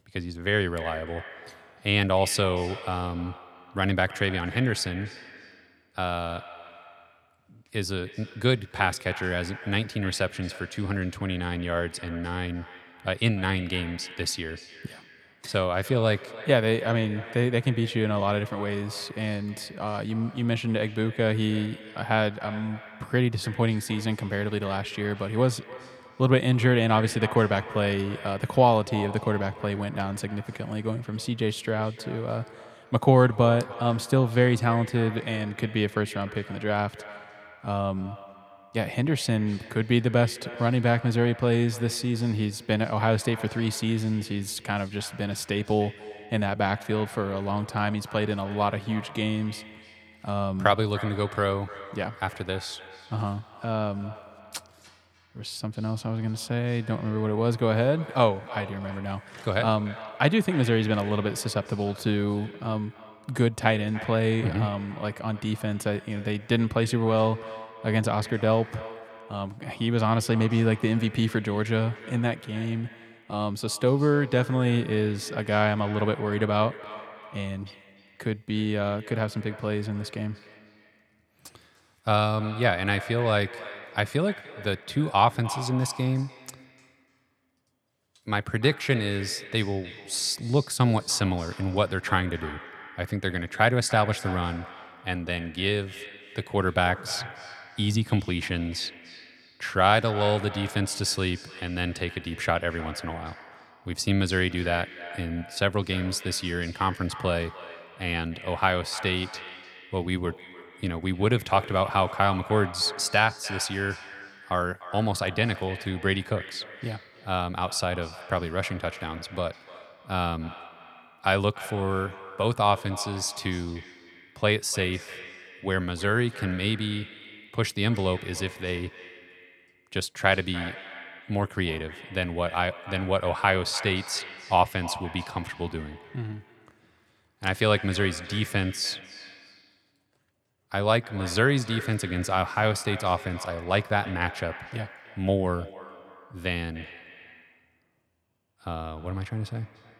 because he's very reliable. And also, um, running back Travion Henderson. Uh, is a good pass catcher as 19 receptions for 229 yards and nine uh, in nine games this year. Yeah. So I feel like, yeah, they, I mean, they, they can beat you in a lot of different ways. And uh, you, you mentioned Egbuka. He had a pretty disappointing season comparatively to last year, but he was a little bit injured. And obviously the quarterback play, uh, the quality of the quarterback play went down significantly going from CJ Stroud to uh, McCord, but um, still very talented and could be a first round pick in the draft. Um yeah, Henderson could be the best running back Missouri plays this season. He's been at Ohio State for 3 seasons. He's kind of just been a staple in that backfield for a long time. He's played in a lot of huge games. Um probably looking to go pro, yeah, after this. Uh-huh. Um There was something else I was going to say. Don't remember what it was. Go ahead. Oh, I do remember now. Go ahead. Um I do think Missouri's been a little bit susceptible to um good tight end play, mm-hmm. um, like on defense, I, you know, they didn't play super well against Oscar Delp. Um, he was honestly maybe like the MVP for Georgia in that game. Um, so Stover definitely is a guy I'm a little bit worried about and could be, uh, could have some big plays in this game. Um, yeah. And I feel like, I feel like the two offenses in this game, my prediction is they will look somewhat similar in what they're trying to do. I think they're going to try to establish the run and then give the quarterbacks easy completions. Try to lull the defense to sleep and then take a deep shot every once in a while. We've seen Missouri do that in several games this year in conference play, and Ohio State. Well, we were, you know, we would have talked about how Kyle McCord's stats this year are almost identical to Brady Cooks. Yeah. Um, outside of probably rushing touchdowns, but um, I look for. Both offenses to play it safe. Where Missouri can maybe push the envelope is if they just try to be more creative than what I than what Ohio State's offense will be comfortable doing. Mm-hmm. And I feel like Missouri's defense. I like Missouri's defense against Ohio State's offense. I like that matchup yeah. more than uh, what am I trying to say?